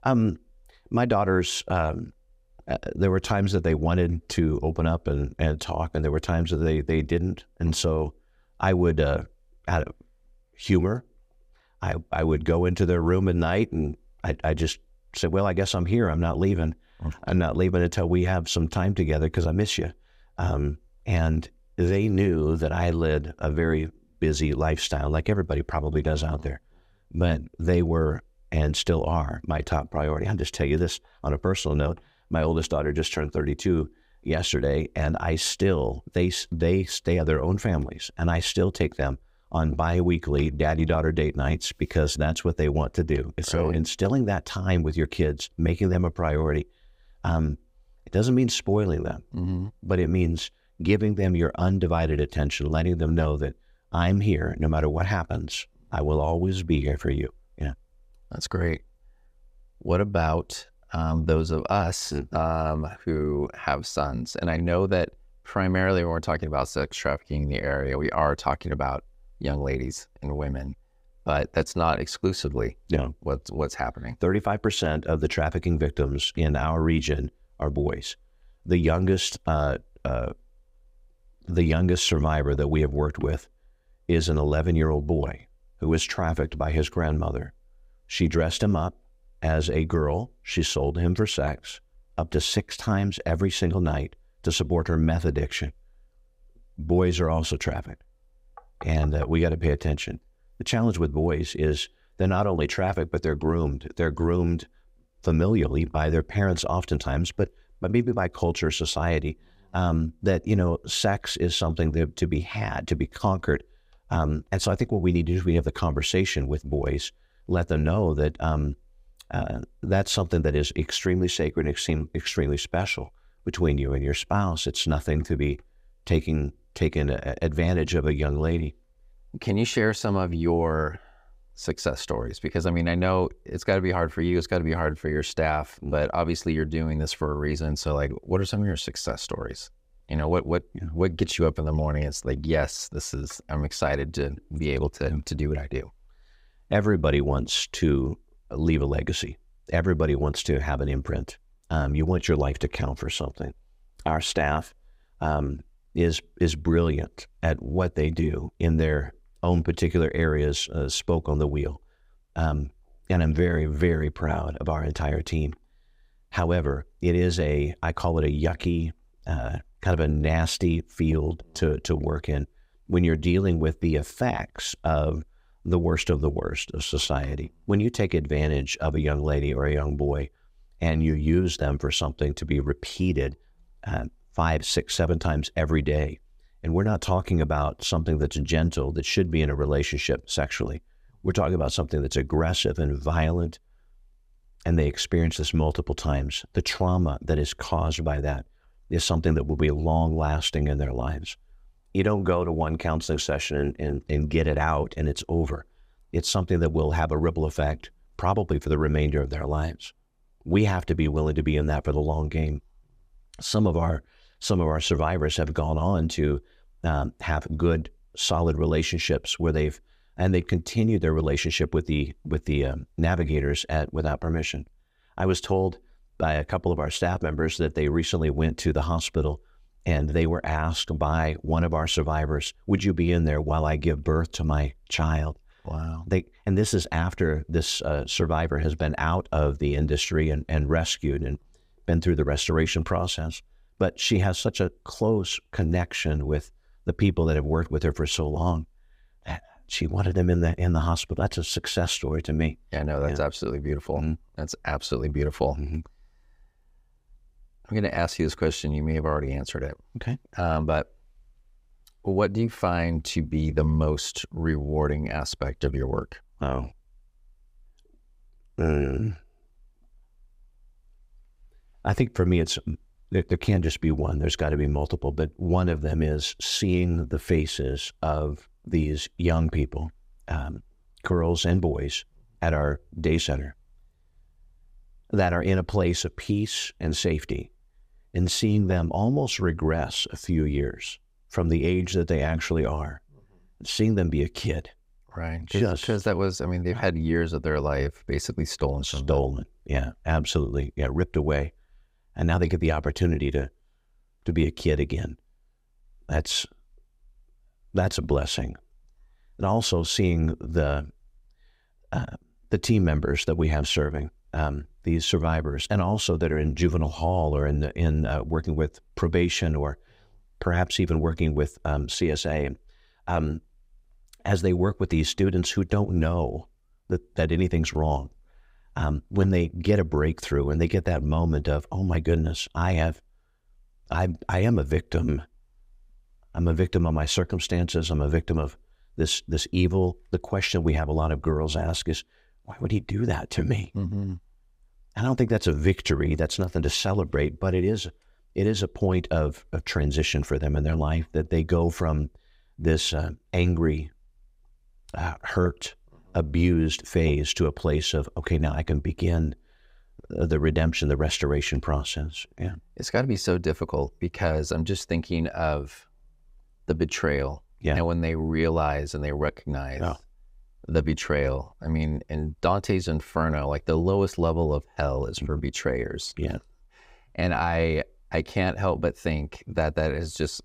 um, my daughters, um, uh, there were times that they wanted to open up and, and talk, and there were times that they, they didn't, and so I would uh, a Humor, I I would go into their room at night and I, I just said, well, I guess I'm here. I'm not leaving. I'm not leaving until we have some time together because I miss you. Um, and they knew that I led a very busy lifestyle, like everybody probably does out there. But they were and still are my top priority. I'll just tell you this on a personal note: my oldest daughter just turned 32 yesterday, and I still they they stay at their own families, and I still take them. On bi weekly daddy daughter date nights because that's what they want to do. So oh, yeah. instilling that time with your kids, making them a priority, um, it doesn't mean spoiling them, mm-hmm. but it means giving them your undivided attention, letting them know that I'm here no matter what happens, I will always be here for you. Yeah. That's great. What about um, those of us um, who have sons? And I know that primarily when we're talking about sex trafficking in the area, we are talking about. Young ladies and women, but that's not exclusively no. what's what's happening. Thirty five percent of the trafficking victims in our region are boys. The youngest, uh, uh, the youngest survivor that we have worked with, is an eleven year old boy who was trafficked by his grandmother. She dressed him up as a girl. She sold him for sex up to six times every single night to support her meth addiction. Boys are also trafficked and uh, we got to pay attention. The challenge with boys is they're not only trafficked, but they're groomed, they're groomed familiarly by their parents oftentimes, but, but maybe by culture, society, um, that you know, sex is something to, to be had, to be conquered. Um, and so I think what we need to do is we have the conversation with boys, let them know that um, uh, that's something that is extremely sacred and extremely special between you and your spouse. It's nothing to be taking taken advantage of a young lady can you share some of your success stories because i mean i know it's got to be hard for you it's got to be hard for your staff but obviously you're doing this for a reason so like what are some of your success stories you know what what what gets you up in the morning and it's like yes this is i'm excited to be able to, to do what i do everybody wants to leave a legacy everybody wants to have an imprint um, you want your life to count for something our staff um, is, is brilliant at what they do in their own particular areas, uh, spoke on the wheel. Um, and I'm very, very proud of our entire team. However, it is a, I call it a yucky, uh, kind of a nasty field to, to work in when you're dealing with the effects of the worst of the worst of society. When you take advantage of a young lady or a young boy and you use them for something to be repeated, uh, Five, six, seven times every day. And we're not talking about something that's gentle that should be in a relationship sexually. We're talking about something that's aggressive and violent. And they experience this multiple times. The trauma that is caused by that is something that will be long lasting in their lives. You don't go to one counseling session and, and, and get it out and it's over. It's something that will have a ripple effect probably for the remainder of their lives. We have to be willing to be in that for the long game. Some of our some of our survivors have gone on to um, have good, solid relationships where they've, and they've continued their relationship with the, with the um, navigators at without permission. I was told by a couple of our staff members that they recently went to the hospital and they were asked by one of our survivors, Would you be in there while I give birth to my child? Wow. They, and this is after this uh, survivor has been out of the industry and, and rescued and been through the restoration process but she has such a close connection with the people that have worked with her for so long that she wanted them in the, in the hospital. That's a success story to me. I yeah, know that's yeah. absolutely beautiful. That's absolutely beautiful. Mm-hmm. I'm going to ask you this question. You may have already answered it. Okay. Um, but what do you find to be the most rewarding aspect of your work? Oh, mm. I think for me, it's, there can't just be one, there's got to be multiple, but one of them is seeing the faces of these young people, um, girls and boys at our day center that are in a place of peace and safety and seeing them almost regress a few years from the age that they actually are, seeing them be a kid. Right, because that was, I mean, they've had years of their life basically stolen. Somewhere. Stolen, yeah, absolutely, yeah, ripped away. And now they get the opportunity to, to be a kid again. That's, that's a blessing. And also seeing the, uh, the team members that we have serving, um, these survivors, and also that are in juvenile hall or in, the, in uh, working with probation or perhaps even working with um, CSA, um, as they work with these students who don't know that, that anything's wrong. Um, when they get a breakthrough and they get that moment of, oh my goodness, I have I, I am a victim. I'm a victim of my circumstances, I'm a victim of this this evil. The question we have a lot of girls ask is why would he do that to me? Mm-hmm. I don't think that's a victory. that's nothing to celebrate, but it is it is a point of, of transition for them in their life that they go from this uh, angry uh, hurt, abused phase to a place of okay now I can begin the redemption the restoration process yeah it's got to be so difficult because I'm just thinking of the betrayal yeah and when they realize and they recognize oh. the betrayal I mean in Dante's Inferno like the lowest level of hell is for betrayers yeah and I I can't help but think that that is just